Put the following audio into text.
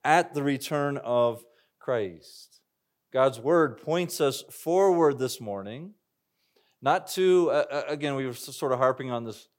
at the return of Christ. God's word points us forward this morning. Not to, uh, again, we were sort of harping on this